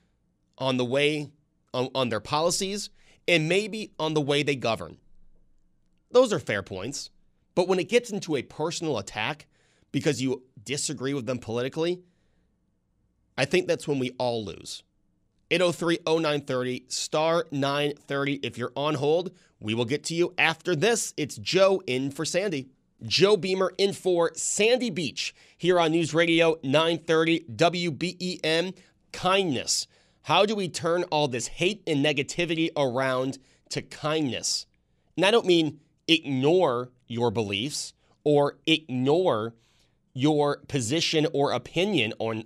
on the way on, on their policies and maybe on the way they govern. Those are fair points. But when it gets into a personal attack because you disagree with them politically, I think that's when we all lose. 803 0930 star 930. If you're on hold, we will get to you after this. It's Joe in for Sandy. Joe Beamer in for Sandy Beach here on News Radio 930 WBEM. Kindness. How do we turn all this hate and negativity around to kindness? And I don't mean ignore your beliefs or ignore your position or opinion on,